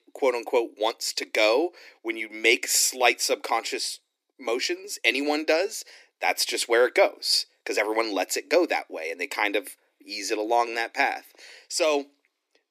quote unquote wants to go when you make slight subconscious motions anyone does that's just where it goes because everyone lets it go that way and they kind of ease it along that path so